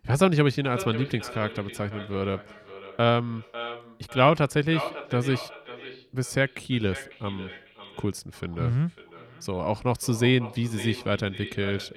Ich weiß auch nicht, ob ich ihn als meinen Lieblingscharakter bezeichnen würde. Ähm, ich glaube tatsächlich, dass ich bisher Chilif am coolsten finde. Mhm. So, auch noch zu sehen, wie sie sich weiterentwickelt,